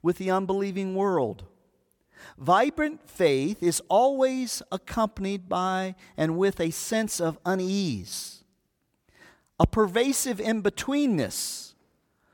with the unbelieving world. Vibrant faith is always accompanied by and with a sense of unease. A pervasive in betweenness,